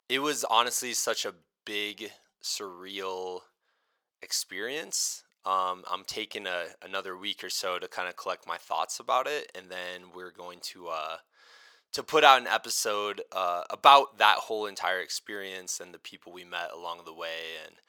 it was honestly such a big, surreal experience. Um, I'm taking a, another week or so to kind of collect my thoughts about it, and then we're going to uh, to put out an episode uh, about that whole entire experience and the people we met along the way, and